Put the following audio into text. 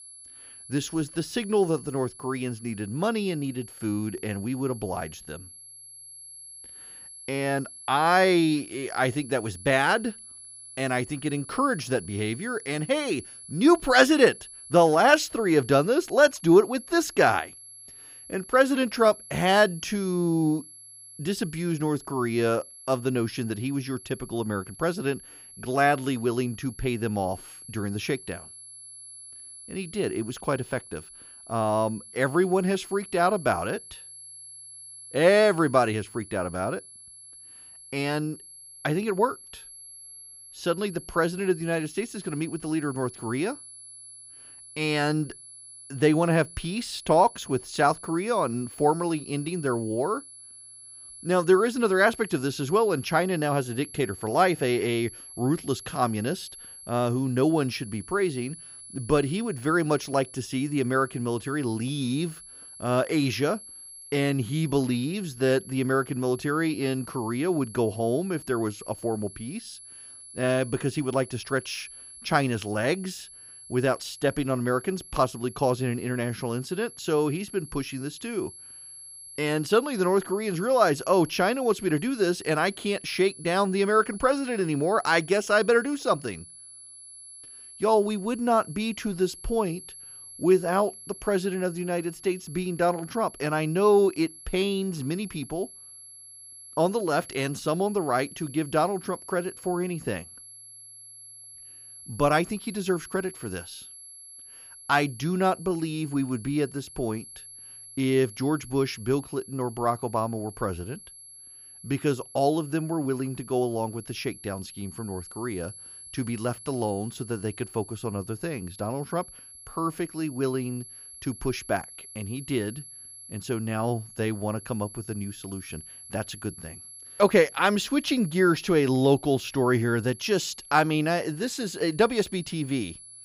this was the signal that the north koreans needed money and needed food and we would oblige them and i i think that was bad and i think it encouraged that behavior and hey new president the last three have done this let's do it with this guy and president trump had to Disabuse North Korea of the notion that he was your typical American president, gladly willing to pay them off during the shakedown. And he did. It was quite effective. Um, everyone has freaked out about it. Everybody has freaked out about it. And I think it worked. Suddenly, the president of the United States is going to meet with the leader of North Korea, and they want to have peace talks with South Korea on formally ending their war. Now, there is another aspect of this as well. And China now has a dictator for life, a, a ruthless communist uh, who no one should be praising. But he would very much like to see the American military leave uh, Asia. And he believes that the American military in Korea would go home if there was a formal peace uh, because he would like to stretch China's legs without stepping on Americans, possibly causing an international incident. So he's been pushing this too. And suddenly the North Koreans realize, oh, China wants me to do this, and I can't shake down the American president anymore. I guess I better do something. Y'all, we would not be to this point without the president of the United States being Donald Trump. And I know it pains many people on the left and some on the right to give Donald Trump credit for anything. But I think he deserves credit for this. I do not believe we would be at this point. If George Bush, Bill Clinton, or Barack Obama were president, because all of them were willing to go along with the shakedown scheme for North Korea to be left alone so that they could focus on other things. Donald Trump, perfectly willing to push back, and he did. And so now they want to come up with a new solution. That's a good thing. Okay, I'm switching gears to a local story here that just, I mean, I, this is uh, WSB TV